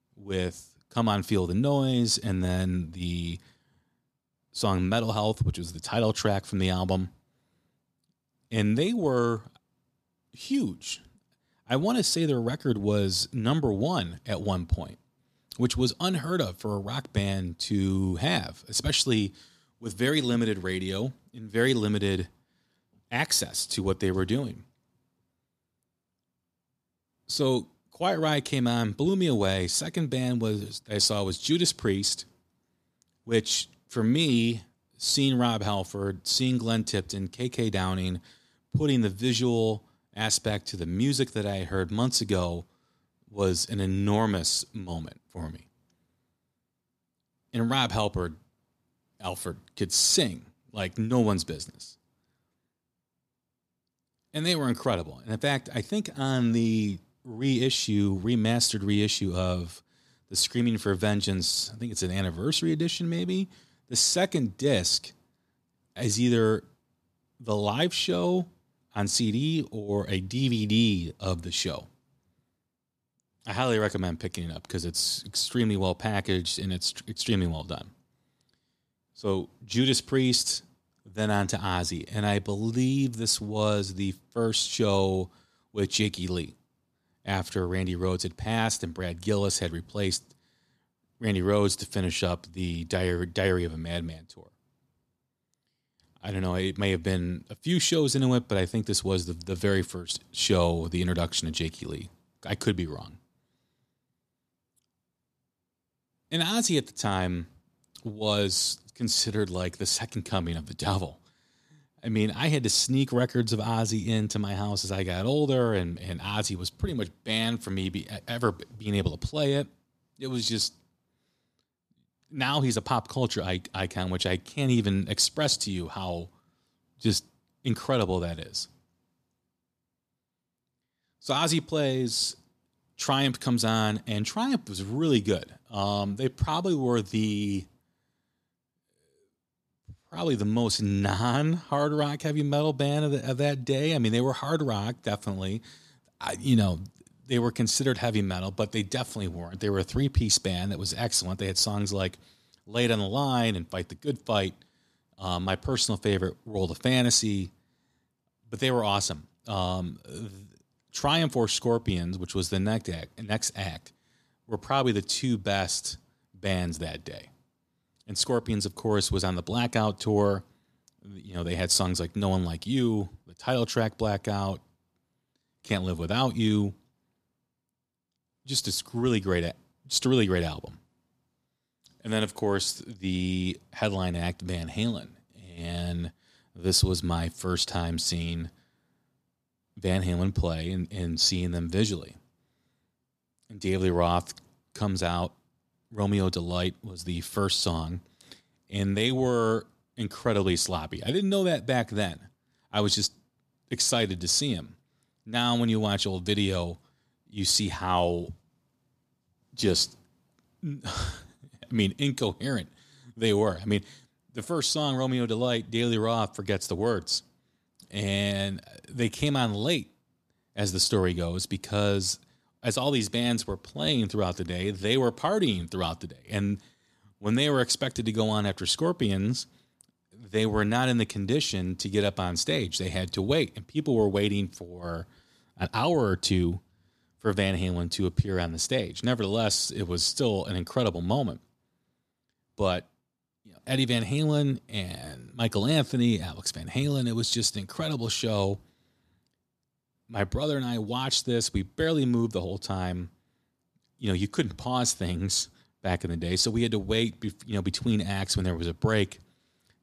with come on feel the noise and then the song metal health which was the title track from the album and they were huge i want to say their record was number 1 at one point which was unheard of for a rock band to have especially with very limited radio and very limited access to what they were doing so Quiet Riot came on, blew me away. Second band was I saw was Judas Priest, which for me, seeing Rob Halford, seeing Glenn Tipton, K.K. Downing, putting the visual aspect to the music that I heard months ago, was an enormous moment for me. And Rob Halford, Halford could sing like no one's business, and they were incredible. And in fact, I think on the Reissue, remastered reissue of the Screaming for Vengeance. I think it's an anniversary edition, maybe. The second disc is either the live show on C D or a DVD of the show. I highly recommend picking it up because it's extremely well packaged and it's extremely well done. So Judas Priest, then on to Ozzy. And I believe this was the first show with Jakey Lee. After Randy Rhodes had passed and Brad Gillis had replaced Randy Rhodes to finish up the Diary of a Madman tour. I don't know, it may have been a few shows into it, but I think this was the, the very first show, the introduction of Jakey Lee. I could be wrong. And Ozzy at the time was considered like the second coming of the devil. I mean I had to sneak records of Ozzy into my house as I got older and and Ozzy was pretty much banned from me be, ever being able to play it. It was just now he's a pop culture icon which I can't even express to you how just incredible that is. So Ozzy plays Triumph comes on and Triumph was really good. Um, they probably were the probably the most non-hard rock heavy metal band of, the, of that day. I mean, they were hard rock, definitely. I, you know, they were considered heavy metal, but they definitely weren't. They were a three-piece band that was excellent. They had songs like Laid on the Line and Fight the Good Fight, um, my personal favorite, World of Fantasy, but they were awesome. Um, Triumph or Scorpions, which was the next act, next act, were probably the two best bands that day and scorpions of course was on the blackout tour you know they had songs like no one like you the title track blackout can't live without you just a really great, just a really great album and then of course the headline act van halen and this was my first time seeing van halen play and, and seeing them visually and david lee roth comes out Romeo Delight was the first song, and they were incredibly sloppy. I didn't know that back then. I was just excited to see them. Now, when you watch old video, you see how just I mean incoherent they were. I mean, the first song, Romeo Delight, Daily Roth, forgets the words. And they came on late, as the story goes, because as all these bands were playing throughout the day, they were partying throughout the day. And when they were expected to go on after Scorpions, they were not in the condition to get up on stage. They had to wait. And people were waiting for an hour or two for Van Halen to appear on the stage. Nevertheless, it was still an incredible moment. But you know, Eddie Van Halen and Michael Anthony, Alex Van Halen, it was just an incredible show. My brother and I watched this. We barely moved the whole time. You know, you couldn't pause things back in the day. So we had to wait, be- you know, between acts when there was a break